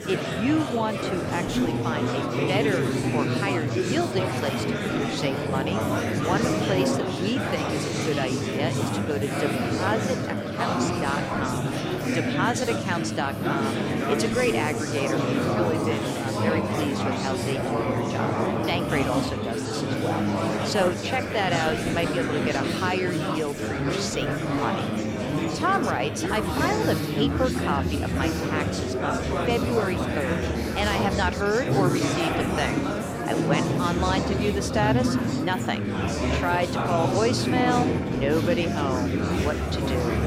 if you want to actually find a better or higher yielding place to put your safe money one place that we think is a good idea is to go to depositaccounts.com depositaccounts.com it's a great aggregator we've really been um, very pleased with how they do their job and bankrate also does this as well so check that out you might be able to get a higher yield for your safe money tom writes i filed a paper copy of my taxes on february 3rd and I have not heard or received a thing. I went online to view the status, nothing. Tried to call voicemail, nobody home. What to do?